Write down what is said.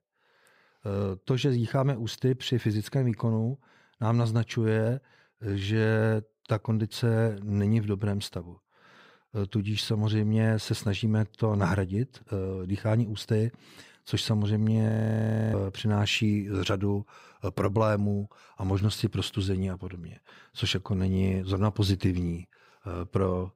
To, že dýcháme ústy při fyzickém výkonu, nám naznačuje, že ta kondice není v dobrém stavu. Tudíž samozřejmě se snažíme to nahradit, dýchání ústy což samozřejmě přináší z řadu uh, problémů a možnosti prostuzení a podobně, což jako není zrovna pozitivní uh, pro